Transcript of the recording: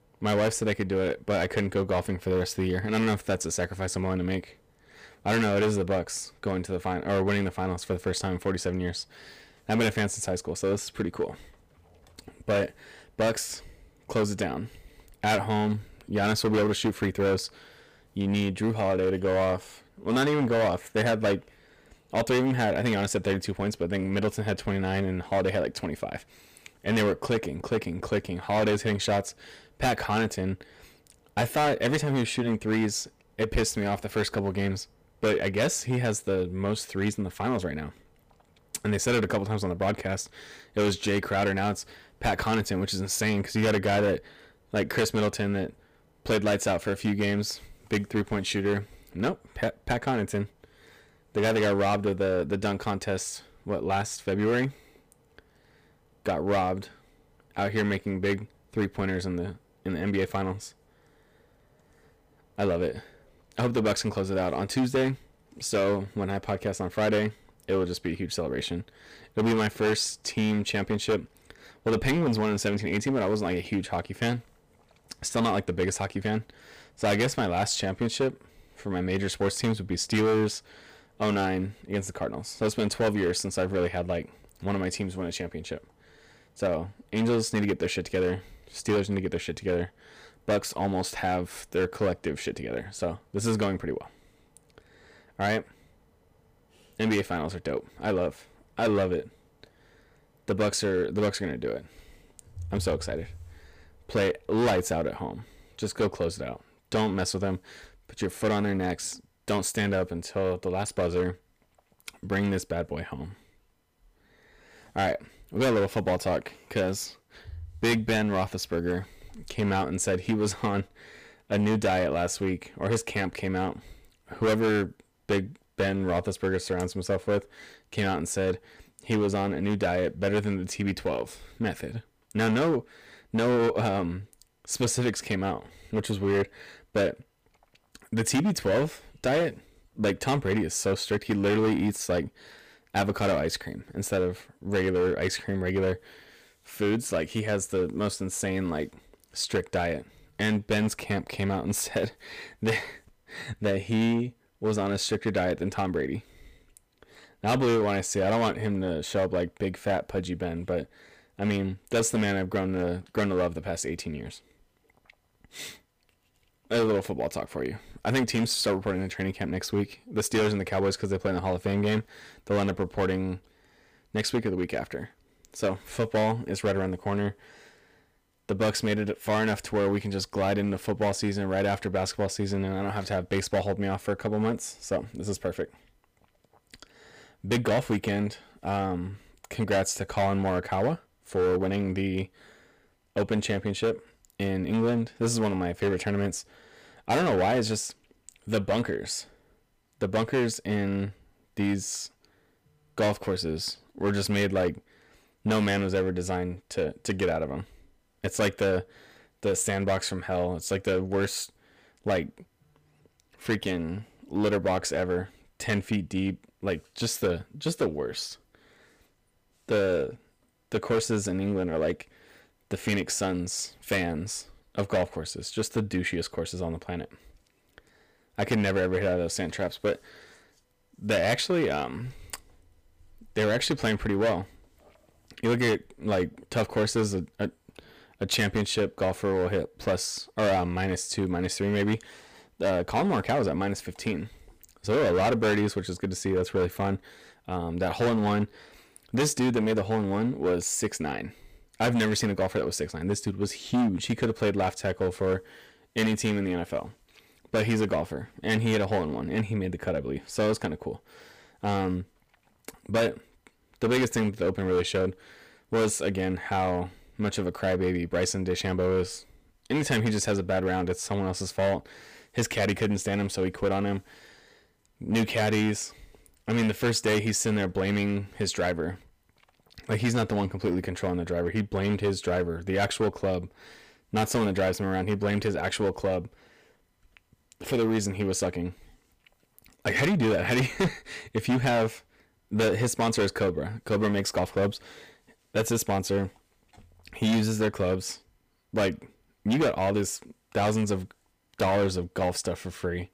My wife said I could do it, but I couldn't go golfing for the rest of the year, and I don't know if that's a sacrifice I'm willing to make. I don't know. It is the Bucks going to the final or winning the finals for the first time in forty-seven years. I've been a fan since high school, so this is pretty cool. But Bucks close it down at home. Giannis will be able to shoot free throws. You need Drew Holiday to go off. Well, not even go off. They had like all three of them had. I think honestly had thirty two points, but I think Middleton had twenty nine and Holiday had like twenty five, and they were clicking, clicking, clicking. Holiday was hitting shots. Pat Connaughton, I thought every time he was shooting threes, it pissed me off the first couple of games, but I guess he has the most threes in the finals right now. And they said it a couple of times on the broadcast. It was Jay Crowder, now it's Pat Connaughton, which is insane because you got a guy that like Chris Middleton that played lights out for a few games. Big three point shooter. Nope, Pat Connaughton, the guy that got robbed of the, the dunk contest what last February. Got robbed, out here making big three pointers in the in the NBA Finals. I love it. I hope the Bucks can close it out on Tuesday, so when I podcast on Friday, it will just be a huge celebration. It'll be my first team championship. Well, the Penguins won in 17-18, but I wasn't like a huge hockey fan. Still not like the biggest hockey fan. So I guess my last championship for my major sports teams would be Steelers 09 against the Cardinals. So it's been 12 years since I've really had like one of my teams win a championship. So Angels need to get their shit together. Steelers need to get their shit together. Bucks almost have their collective shit together. So this is going pretty well. Alright. NBA finals are dope. I love. I love it. The Bucks are the Bucks are gonna do it. I'm so excited. Play lights out at home. Just go close it out. Don't mess with them. Put your foot on their necks. Don't stand up until the last buzzer. Bring this bad boy home. All right, we got a little football talk because Big Ben Roethlisberger came out and said he was on a new diet last week. Or his camp came out. Whoever Big Ben Roethlisberger surrounds himself with came out and said he was on a new diet, better than the TB12 method. Now, no, no um, specifics came out, which is weird. But the TB twelve diet, like Tom Brady is so strict, he literally eats like avocado ice cream instead of regular ice cream, regular foods. Like he has the most insane, like strict diet. And Ben's camp came out and said that, that he was on a stricter diet than Tom Brady. And I'll believe it when I see it. I don't want him to show up like big fat pudgy Ben, but I mean that's the man I've grown to grown to love the past 18 years. A little football talk for you. I think teams start reporting in training camp next week. The Steelers and the Cowboys, because they play in the Hall of Fame game, they'll end up reporting next week or the week after. So football is right around the corner. The Bucks made it far enough to where we can just glide into football season right after basketball season, and I don't have to have baseball hold me off for a couple months. So this is perfect. Big golf weekend. Um, congrats to Colin Morikawa for winning the Open Championship. In England, this is one of my favorite tournaments. I don't know why. It's just the bunkers. The bunkers in these golf courses were just made like no man was ever designed to to get out of them. It's like the the sandbox from hell. It's like the worst, like freaking litter box ever. Ten feet deep. Like just the just the worst. The the courses in England are like. The Phoenix Suns fans of golf courses, just the douchiest courses on the planet. I could never ever hit out of those sand traps, but they actually um, they were actually playing pretty well. You look at like tough courses, a, a, a championship golfer will hit plus or uh, minus two, minus three, maybe. The uh, Collin cow was at minus fifteen, so there were a lot of birdies, which is good to see. That's really fun. Um, that hole in one. This dude that made the hole in one was six nine. I've never seen a golfer that was 6'9. This dude was huge. He could have played left tackle for any team in the NFL. But he's a golfer. And he hit a hole in one and he made the cut, I believe. So it was kind of cool. Um, but the biggest thing that the open really showed was again how much of a crybaby Bryson DeChambeau is. Anytime he just has a bad round, it's someone else's fault. His caddy couldn't stand him, so he quit on him. New caddies. I mean, the first day he's sitting there blaming his driver. Like, he's not the one completely controlling the driver. He blamed his driver, the actual club, not someone that drives him around. He blamed his actual club for the reason he was sucking. Like, how do you do that? How do you, if you have the, his sponsor is Cobra. Cobra makes golf clubs. That's his sponsor. He uses their clubs. Like, you got all these thousands of dollars of golf stuff for free,